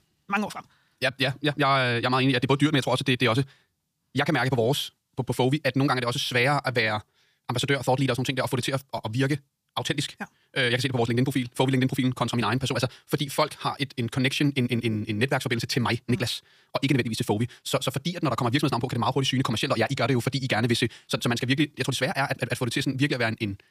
Mange år frem. Ja, ja, ja jeg, jeg er meget enig i, at det er både dyrt, men jeg tror også, at det, det er også... Jeg kan mærke på vores, på, på Fovi, at nogle gange er det også sværere at være ambassadør og thought leader og sådan nogle ting der, og få det til at, at, at virke autentisk. Ja. Jeg kan se det på vores LinkedIn-profil, Fovey-LinkedIn-profilen kontra min egen person. Altså, Fordi folk har et en connection, en, en, en, en netværksforbindelse til mig, Niklas. Mm og ikke nødvendigvis til vi, så, så fordi, at når der kommer et virksomhedsnavn på, kan det meget hurtigt synes kommercielt og ja, I gør det jo, fordi I gerne vil se. Så, så man skal virkelig. Jeg tror, det svære er at, at, at få det til sådan virkelig at være en, en,